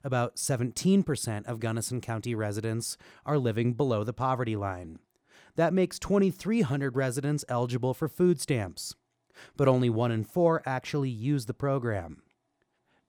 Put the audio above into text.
about 17% of Gunnison County residents are living below the poverty line. That makes 2,300 residents eligible for food stamps. But only one in four actually use the program.